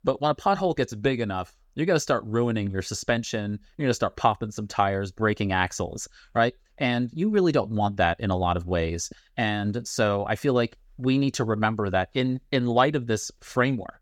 but when a pothole gets big enough you're going to start ruining your suspension you're going to start popping some tires breaking axles right and you really don't want that in a lot of ways and so i feel like we need to remember that in in light of this framework